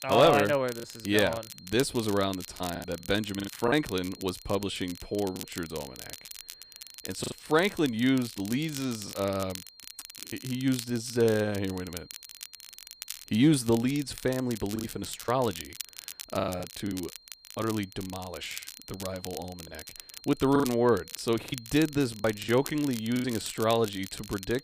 Oh, However, I know where this is yeah, going. Yeah. This was around the time that Benjamin Franklin was publishing Poor Richard's Almanac. And so, Franklin used Leeds's, uh, he used his, uh, here, wait a minute. He used the Leeds family belief in astrology uh, to utterly demolish the rival Almanac with the written word so he did this by jokingly using astrology to